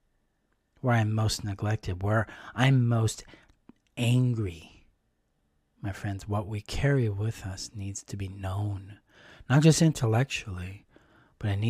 where i'm most neglected where i'm most angry my friends what we carry with us needs to be known not just intellectually but it